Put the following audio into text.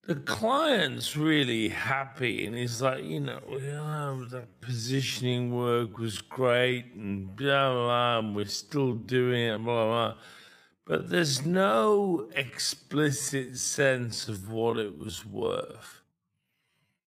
the client's really happy, and he's like, you know, oh, the positioning work was great, and blah blah. blah and we're still doing it, blah, blah blah. But there's no explicit sense of what it was worth.